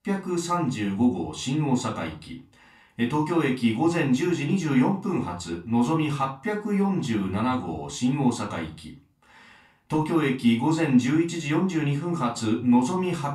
835号新大阪行き東京駅午前10時24分発のぞみ847号新大阪行き東京駅午前11時42分発のぞみ